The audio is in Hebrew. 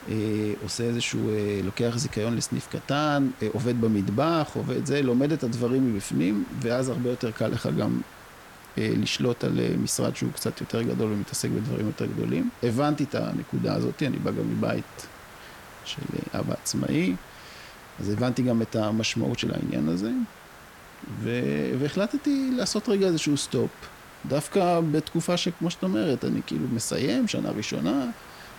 אה, עושה איזשהו, אה, לוקח זיכיון לסניף קטן, אה, עובד במטבח, עובד זה, לומד את הדברים מבפנים, ואז הרבה יותר קל לך גם... לשלוט על משרד שהוא קצת יותר גדול ומתעסק בדברים יותר גדולים. הבנתי את הנקודה הזאת, אני בא גם מבית של אבא עצמאי, אז הבנתי גם את המשמעות של העניין הזה, ו... והחלטתי לעשות רגע איזשהו סטופ. דווקא בתקופה שכמו שאת אומרת, אני כאילו מסיים, שנה ראשונה,